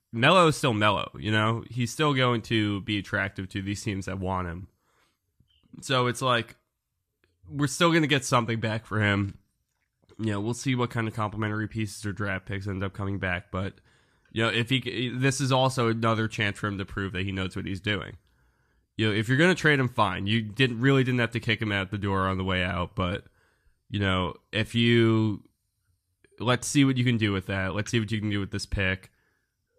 Melo is still Melo. You know, he's still going to be attractive to these teams that want him. So it's like we're still going to get something back for him. Yeah, we'll see what kind of complimentary pieces or draft picks end up coming back but you know if he this is also another chance for him to prove that he knows what he's doing you know if you're going to trade him fine you didn't really didn't have to kick him out the door on the way out but you know if you let's see what you can do with that let's see what you can do with this pick